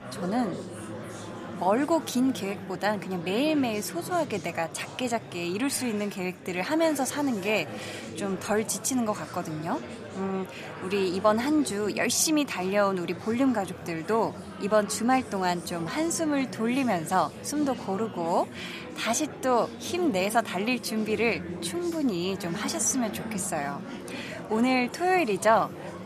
저는 멀고 긴 계획보단 그냥 매일매일 소소하게 내가 작게 작게 이룰 수 있는 계획들을 하면서 사는 게좀덜 지치는 것 같거든요. 음, 우리 이번 한주 열심히 달려온 우리 볼륨 가족들도 이번 주말 동안 좀 한숨을 돌리면서 숨도 고르고 다시 또힘 내서 달릴 준비를 충분히 좀 하셨으면 좋겠어요. 오늘 토요일이죠.